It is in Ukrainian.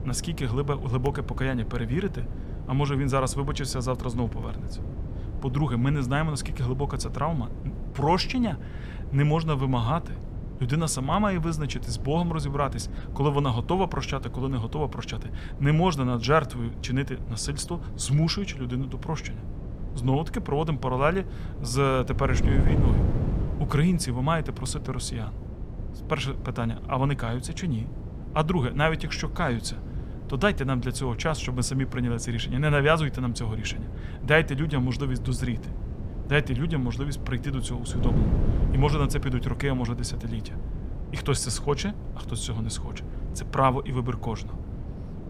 наскільки глибоке покаяння перевірити, а може він зараз вибачився, а завтра знову повернеться. По-друге, ми не знаємо наскільки глибока ця травма, прощення не можна вимагати. Людина сама має визначити, з Богом розібратись, коли вона готова прощати, коли не готова прощати. Не можна над жертвою чинити насильство, змушуючи людину до прощення. Знову таки, проводимо паралелі з теперішньою війною. Українці, ви маєте просити росіян. перше питання: а вони каються чи ні? А друге, навіть якщо каються, то дайте нам для цього час, щоб ми самі прийняли це рішення. Не нав'язуйте нам цього рішення. Дайте людям можливість дозріти. Дайте людям можливість прийти до цього усвідомлено. І може на це підуть роки, а може десятиліття. І хтось це схоче, а хтось цього не схоче. Це право і вибір кожного.